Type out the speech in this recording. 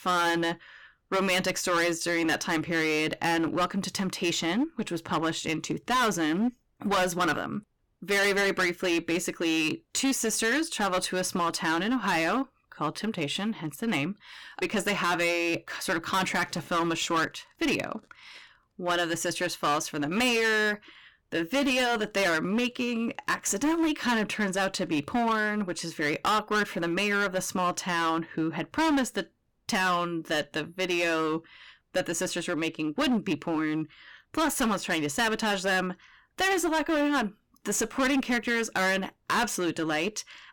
fun. Romantic stories during that time period, and Welcome to Temptation, which was published in 2000, was one of them. Very, very briefly, basically, two sisters travel to a small town in Ohio called Temptation, hence the name, because they have a sort of contract to film a short video. One of the sisters falls for the mayor. The video that they are making accidentally kind of turns out to be porn, which is very awkward for the mayor of the small town, who had promised that. Town, that the video that the sisters were making wouldn't be porn, plus someone's trying to sabotage them. There is a lot going on. The supporting characters are an absolute delight,